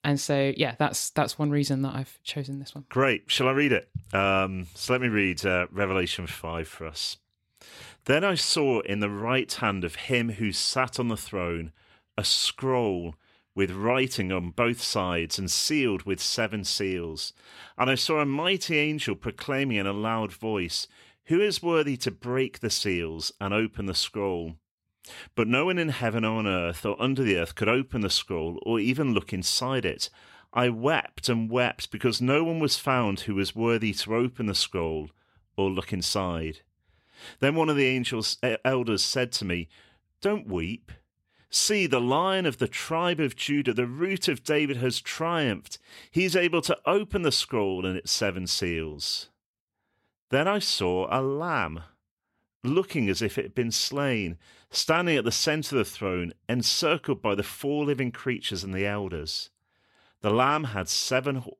and so, yeah, that's, that's one reason that I've chosen this one. Great. Shall I read it? Um, so, let me read uh, Revelation 5 for us. Then I saw in the right hand of him who sat on the throne a scroll with writing on both sides and sealed with seven seals. And I saw a mighty angel proclaiming in a loud voice Who is worthy to break the seals and open the scroll? But no one in heaven or on earth or under the earth could open the scroll or even look inside it. I wept and wept because no one was found who was worthy to open the scroll or look inside. Then one of the angels elders said to me, Don't weep. See, the lion of the tribe of Judah, the root of David, has triumphed. He is able to open the scroll and its seven seals. Then I saw a lamb. Looking as if it had been slain, standing at the center of the throne, encircled by the four living creatures and the elders. The Lamb had seven